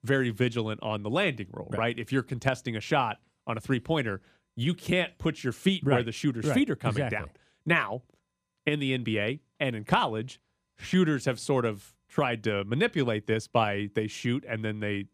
very vigilant on the landing roll, right? right? If you're contesting a shot on a three pointer, you can't put your feet right. where the shooter's right. feet are coming exactly. down now in the NBA and in college shooters have sort of tried to manipulate this by they shoot. And then they,